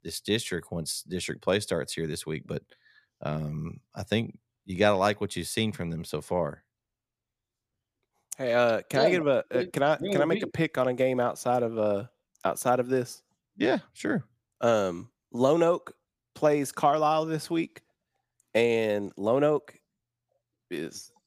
this district once district play starts here this week, but um I think you got to like what you've seen from them so far. Hey, uh, can I get a uh, can I can I make a pick on a game outside of uh outside of this? Yeah, sure. Um Lone Oak plays Carlisle this week and Lone Oak is